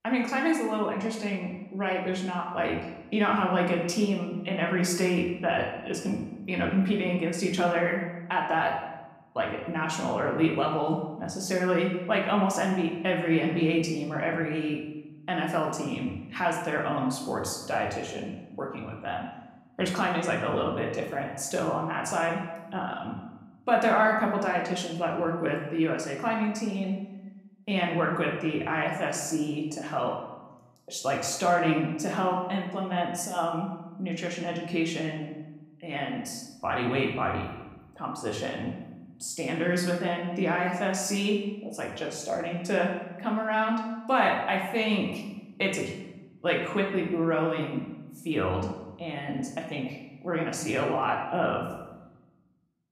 I mean climbing is a little interesting, right? There's not like you don't have like a team in every state that is, you know, competing against each other at that like national or elite level necessarily. Like almost NBA, every NBA team or every NFL team has their own sports dietitian working with them. There's climbing is like a little bit different still on that side, um, but there are a couple of dietitians that work with the USA Climbing Team and work with the IFSC to help like starting to help implement some nutrition education and body weight, body composition standards within the IFSC. That's like just starting to come around. But I think it's a like quickly growing field, and I think we're gonna see a lot of